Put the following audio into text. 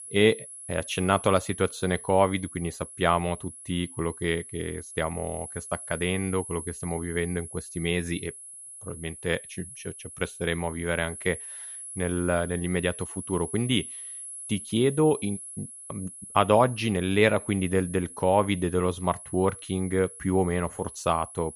E. Hai accennato alla situazione Covid, quindi sappiamo tutti quello che, che stiamo che sta accadendo, quello che stiamo vivendo in questi mesi e probabilmente ci, ci, ci appresteremo a vivere anche nel, nell'immediato futuro. Quindi ti chiedo in, ad oggi, nell'era quindi del, del Covid e dello smart working più o meno forzato,